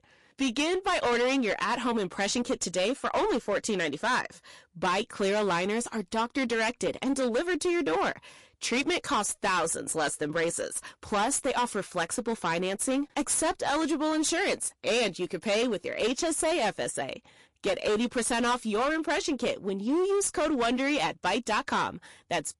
Begin by ordering your at-home impression kit today for only 14.95. BiteClear Aligners are doctor directed and delivered to your door. Treatment costs thousands less than braces, plus they offer flexible financing, accept eligible insurance, and you can pay with your HSA/FSA. Get 80% off your impression kit when you use code WONDERY at bite.com. That's